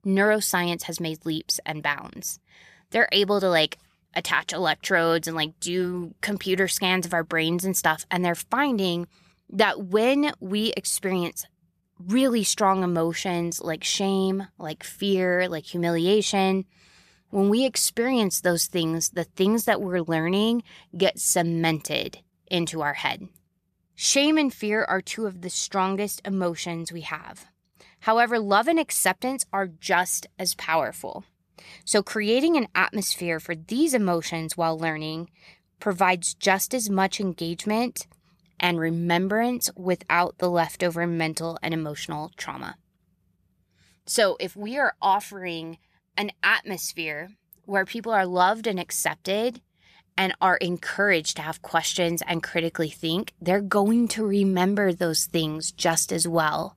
neuroscience has made leaps and bounds. They're able to like attach electrodes and like do computer scans of our brains and stuff. And they're finding that when we experience Really strong emotions like shame, like fear, like humiliation. When we experience those things, the things that we're learning get cemented into our head. Shame and fear are two of the strongest emotions we have. However, love and acceptance are just as powerful. So, creating an atmosphere for these emotions while learning provides just as much engagement. And remembrance without the leftover mental and emotional trauma. So, if we are offering an atmosphere where people are loved and accepted and are encouraged to have questions and critically think, they're going to remember those things just as well